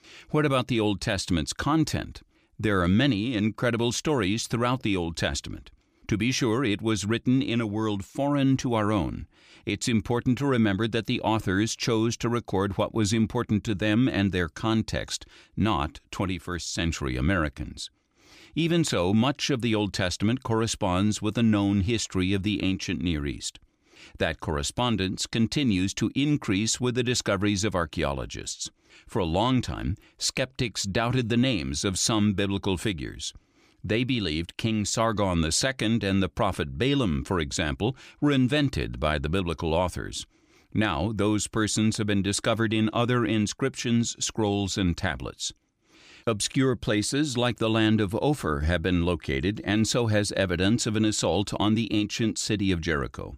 What about the Old Testament's content? There are many incredible stories throughout the Old Testament. To be sure, it was written in a world foreign to our own. It's important to remember that the authors chose to record what was important to them and their context, not 21st century Americans. Even so, much of the Old Testament corresponds with the known history of the ancient Near East. That correspondence continues to increase with the discoveries of archaeologists. For a long time, skeptics doubted the names of some biblical figures. They believed King Sargon II and the prophet Balaam, for example, were invented by the biblical authors. Now, those persons have been discovered in other inscriptions, scrolls, and tablets. Obscure places like the land of Ophir have been located, and so has evidence of an assault on the ancient city of Jericho.